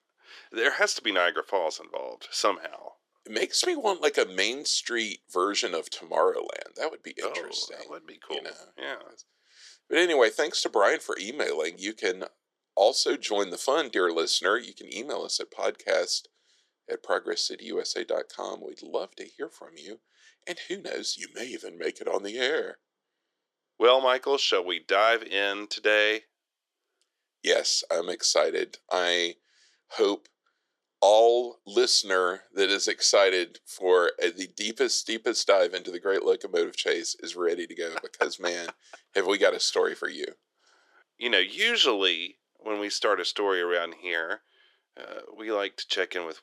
there has to be Niagara falls involved somehow it makes me want like a main street version of tomorrowland that would be interesting oh, that would be cool you know? yeah but anyway thanks to brian for emailing you can also join the fun dear listener you can email us at podcast at progresscityusa.com we'd love to hear from you and who knows you may even make it on the air well michael shall we dive in today yes i'm excited i hope all listener that is excited for the deepest, deepest dive into the great locomotive chase is ready to go because, man, have we got a story for you? You know, usually when we start a story around here, uh, we like to check in with